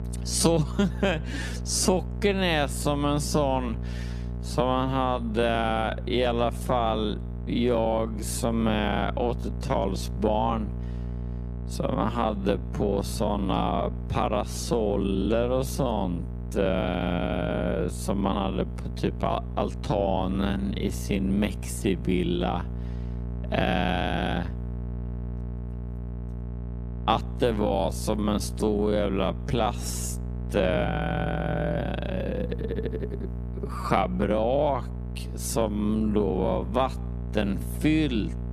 Så socken är som en sån som man hade, i alla fall jag som är 80-talsbarn, som man hade på sådana parasoller och sånt eh, som man hade på typ altanen i sin mexivilla. Eh, att det var som en stor jävla plast eh, som då var vattenfyllt